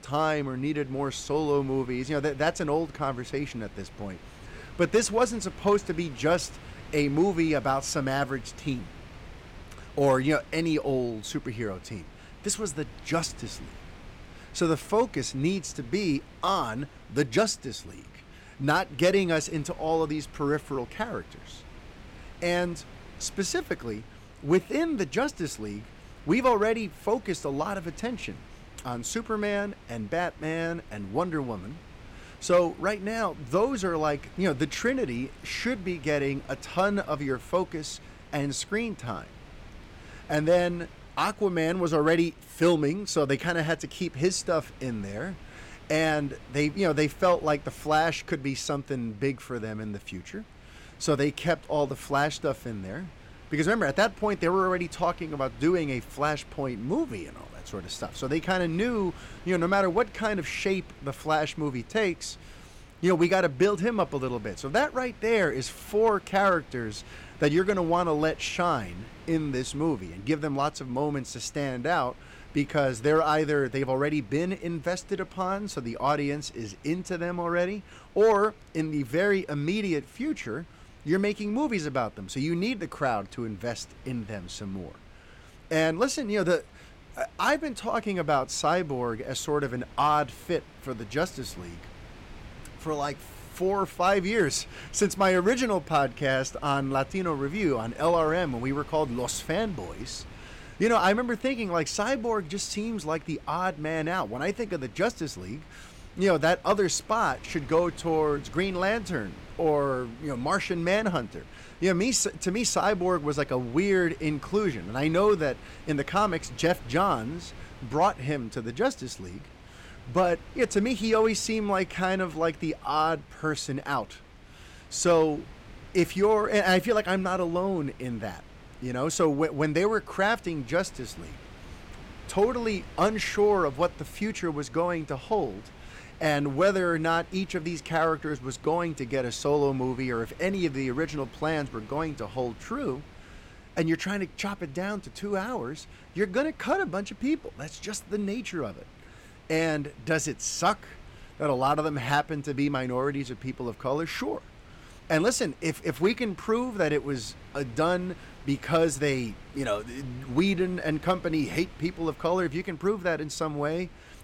time or needed more solo movies? You know, that, that's an old conversation at this point. But this wasn't supposed to be just a movie about some average team or, you know, any old superhero team. This was the Justice League. So, the focus needs to be on the Justice League, not getting us into all of these peripheral characters. And specifically, within the Justice League, we've already focused a lot of attention on Superman and Batman and Wonder Woman. So, right now, those are like, you know, the Trinity should be getting a ton of your focus and screen time. And then Aquaman was already filming so they kind of had to keep his stuff in there and they you know they felt like the Flash could be something big for them in the future so they kept all the Flash stuff in there because remember at that point they were already talking about doing a Flashpoint movie and all that sort of stuff so they kind of knew you know no matter what kind of shape the Flash movie takes you know, we got to build him up a little bit. So that right there is four characters that you're going to want to let shine in this movie and give them lots of moments to stand out because they're either they've already been invested upon so the audience is into them already or in the very immediate future you're making movies about them. So you need the crowd to invest in them some more. And listen, you know, the I've been talking about Cyborg as sort of an odd fit for the Justice League for like four or five years since my original podcast on latino review on lrm when we were called los fanboys you know i remember thinking like cyborg just seems like the odd man out when i think of the justice league you know that other spot should go towards green lantern or you know martian manhunter you know me, to me cyborg was like a weird inclusion and i know that in the comics jeff johns brought him to the justice league but yeah, to me he always seemed like kind of like the odd person out so if you're and i feel like i'm not alone in that you know so when they were crafting justice league totally unsure of what the future was going to hold and whether or not each of these characters was going to get a solo movie or if any of the original plans were going to hold true and you're trying to chop it down to two hours you're going to cut a bunch of people that's just the nature of it and does it suck that a lot of them happen to be minorities or people of color sure and listen if if we can prove that it was done because they you know weeden and company hate people of color if you can prove that in some way